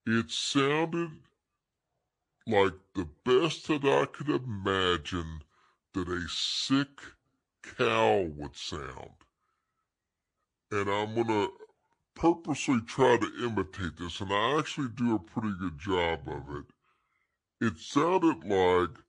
it sounded like the best that I could imagine that a sick cow would sound. And I'm going to purposely try to imitate this. And I actually do a pretty good job of it. It sounded like.